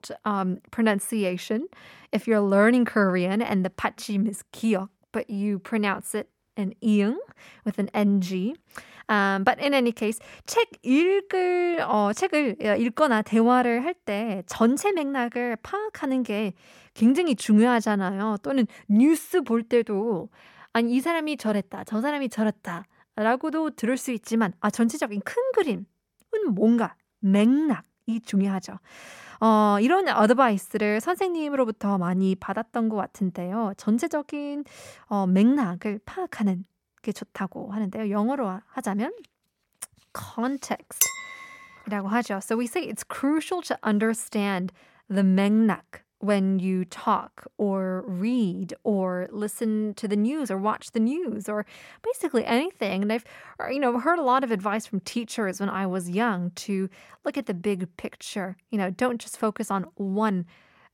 um, pronunciation If you're learning Korean and the 받침 is ㄱ But you pronounce it an ㅇ with an ng um, But in any case 책을 읽 어, 책을 읽거나 대화를 할때 전체 맥락을 파악하는 게 굉장히 중요하잖아요 또는 뉴스 볼 때도 아니 이 사람이 저랬다 저 사람이 저랬다 라고도 들을 수 있지만 아 전체적인 큰 그림은 뭔가 맥락이 중요하죠 어~ 이런 어드바이스를 선생님으로부터 많이 받았던 것 같은데요 전체적인 어~ 맥락을 파악하는 게 좋다고 하는데요 영어로 하자면 컨텍스트라고 하죠 (so we say it's crucial to understand the 맥락) When you talk or read or listen to the news or watch the news or basically anything, and I've you know heard a lot of advice from teachers when I was young to look at the big picture, you know, don't just focus on one